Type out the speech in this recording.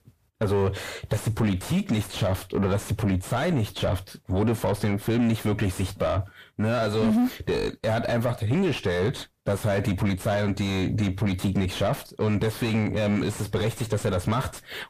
also dass die Politik nichts schafft oder dass die Polizei nichts schafft, wurde aus dem Film nicht wirklich sichtbar. Ne, also, mhm. der, er hat einfach dahingestellt, dass halt die Polizei und die, die Politik nicht schafft. Und deswegen ähm, ist es berechtigt, dass er das macht.